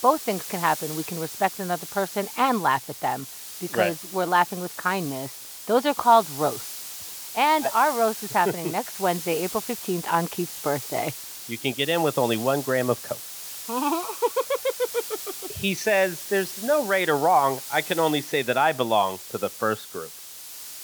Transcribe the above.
both things can happen we can respect another person and laugh at them because right. we're laughing with kindness those are called roasts and I, our roast is happening next Wednesday April 15th on Keith's birthday You can get in with only one gram of Coke He says there's no right or wrong. I can only say that I belong to the first group.